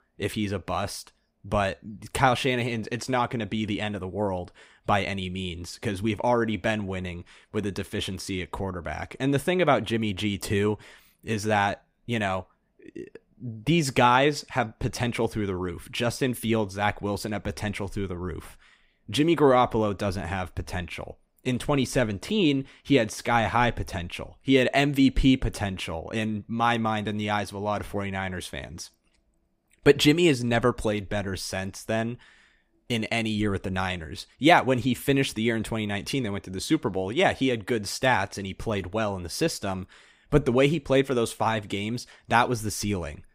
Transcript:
if he's a bust, but Kyle Shanahan, it's not going to be the end of the world by any means because we've already been winning with a deficiency at quarterback. And the thing about Jimmy G, too, is that, you know, these guys have potential through the roof. Justin Fields, Zach Wilson have potential through the roof. Jimmy Garoppolo doesn't have potential. In 2017, he had sky high potential. He had MVP potential in my mind, in the eyes of a lot of 49ers fans. But Jimmy has never played better since then in any year with the Niners. Yeah, when he finished the year in 2019, they went to the Super Bowl. Yeah, he had good stats and he played well in the system. But the way he played for those five games, that was the ceiling.